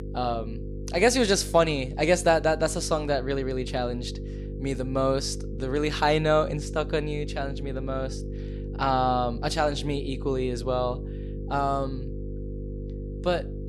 Um, I guess it was just funny. I guess that that that's a song that really really challenged me the most. The really high note in "Stuck on You" challenged me the most. I um, uh, challenged me equally as well. Um, but